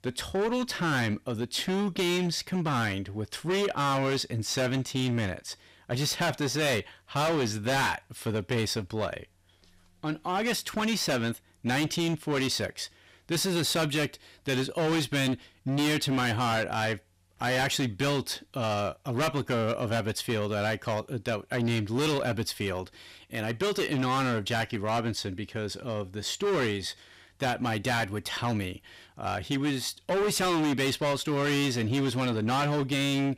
the total time of the two games combined was three hours and seventeen minutes i just have to say how is that for the base of play. on august twenty seventh nineteen forty six this is a subject that has always been near to my heart I've, i actually built uh, a replica of ebbets field that i called that i named little ebbets field and i built it in honor of jackie robinson because of the stories that my dad would tell me. Uh, he was always telling me baseball stories and he was one of the knothole gang uh,